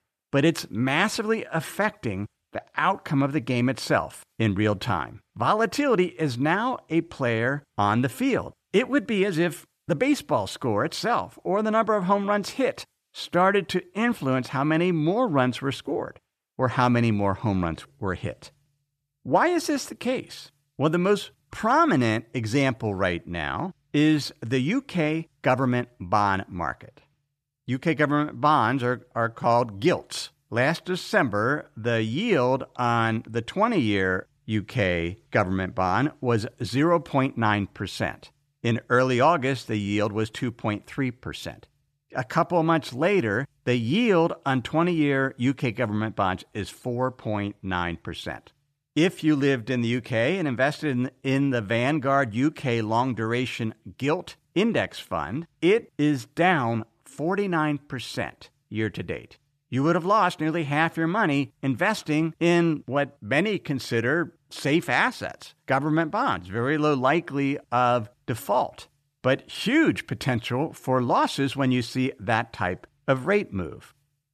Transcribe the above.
but it's massively affecting the outcome of the game itself in real time. Volatility is now a player on the field. It would be as if the baseball score itself or the number of home runs hit started to influence how many more runs were scored or how many more home runs were hit. Why is this the case? Well, the most Prominent example right now is the UK government bond market. UK government bonds are, are called GILTs. Last December, the yield on the 20 year UK government bond was 0.9%. In early August, the yield was 2.3%. A couple of months later, the yield on 20 year UK government bonds is 4.9% if you lived in the uk and invested in, in the vanguard uk long duration gilt index fund, it is down 49% year to date. you would have lost nearly half your money investing in what many consider safe assets, government bonds, very low likely of default, but huge potential for losses when you see that type of rate move.